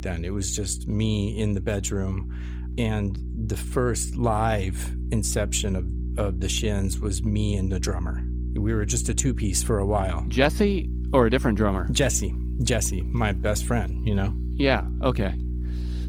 then it was just me in the bedroom, and the first live conception of, of the shins was me and the drummer we were just a two-piece for a while jesse or a different drummer jesse jesse my best friend you know yeah okay